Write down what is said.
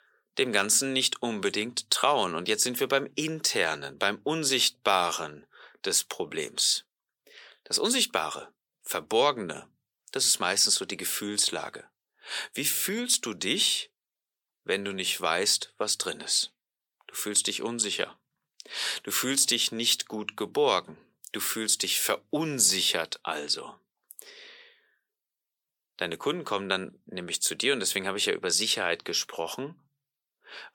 dem Ganzen nicht unbedingt trauen. Und jetzt sind wir beim Internen, beim Unsichtbaren des Problems. Das Unsichtbare, Verborgene, das ist meistens so die Gefühlslage. Wie fühlst du dich, wenn du nicht weißt, was drin ist? Du fühlst dich unsicher. Du fühlst dich nicht gut geborgen. Du fühlst dich verunsichert also. Deine Kunden kommen dann nämlich zu dir und deswegen habe ich ja über Sicherheit gesprochen.